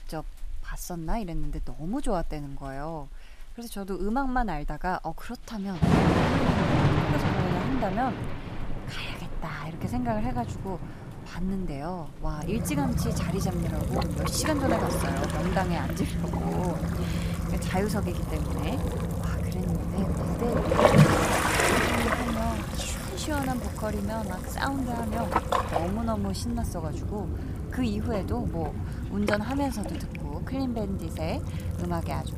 봤었나? 이랬는데 너무 좋았다는 거예요. 그래서 저도 음악만 알다가, 어, 그렇다면, 내한 네, 한다면, 한국에서 공연을 한다면, 가야겠다. 이렇게 생각을 해가지고 봤는데요. 와, 일찌감치 자리 잡느라고 몇 시간 전에 갔어요. 명당에 앉으려고. 자유석이기 때문에. 와, 그랬는데, 무대 위에서 그 악기 하며, 시원시원한 보컬이며, 막 사운드 하며, 너무너무 신났어가지고, 그 이후에도 뭐, 운전하면서도 듣고, 클린밴딧의 음악에 아주